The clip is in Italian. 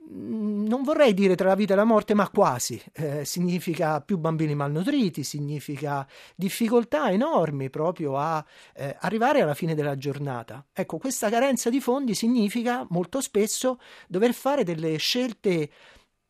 Non vorrei dire tra la vita e la morte, ma quasi. Eh, significa più bambini malnutriti, significa difficoltà enormi proprio a eh, arrivare alla fine della giornata. Ecco, questa carenza di fondi significa molto spesso dover fare delle scelte